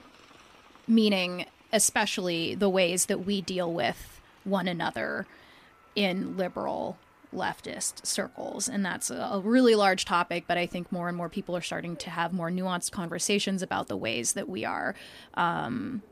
meaning especially the ways that we deal with one another in liberal. Leftist circles, and that's a really large topic. But I think more and more people are starting to have more nuanced conversations about the ways that we are, um